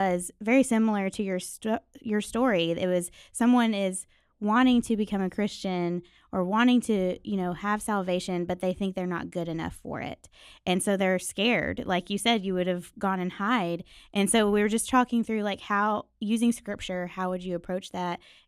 very similar to your stu- your story. It was someone is. Wanting to become a Christian or wanting to, you know, have salvation, but they think they're not good enough for it. And so they're scared. Like you said, you would have gone and hide. And so we were just talking through, like, how using scripture, how would you approach that?